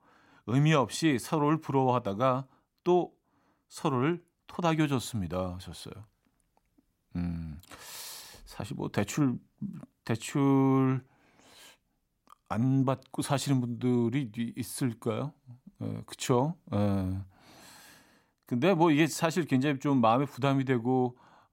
의미 없이 서로를 부러워하다가 또 서로를 토닥여 줬습니다. 하셨어요. 음. 사실 뭐 대출 대출 안 받고 사시는 분들이 있을까요 에~ 네, 그죠그 네. 근데 뭐 이게 사실 굉장히 좀 마음에 부담이 되고